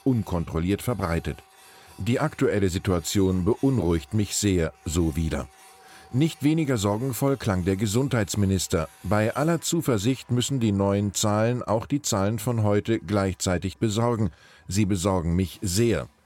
unkontrolliert verbreitet. Die aktuelle Situation beunruhigt mich sehr, so wieder. Nicht weniger sorgenvoll klang der Gesundheitsminister. Bei aller Zuversicht müssen die neuen Zahlen auch die Zahlen von heute gleichzeitig besorgen. Sie besorgen mich sehr.